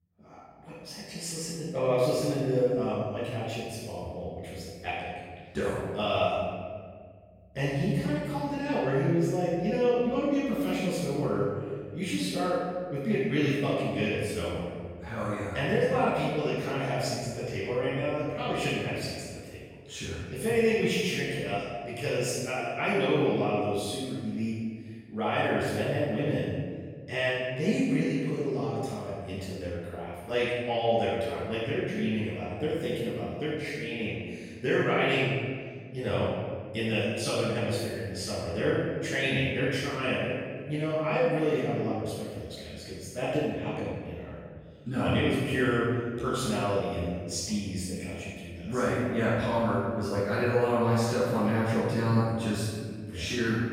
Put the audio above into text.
uh, what was I just listening? Oh, I was listening to um, Mike Hatchett's bomb hole, which was epic. Dope. Uh, and he kind of called it out where he was like, you know, you want to be a professional snowboarder, you should start with being really fucking good at snowboarding. Hell yeah. And there's a lot of people that kind of have seats at the table right now that probably shouldn't have seats at the table. Sure. If anything, we should shrink it up because uh, I know a lot of those super elite riders, men and women. And they really put a lot of time into their craft, like all their time. Like they're dreaming about it. They're thinking about it. They're training. They're riding, you know, in the Southern Hemisphere in the summer. They're training. They're trying. They're, you know, I really have a lot of respect for those guys because that didn't happen in our no. time. It was pure personality and stees that got you through that. Right. Storm. Yeah. Palmer was like, I did a lot of my stuff on natural talent and just yeah. sheer,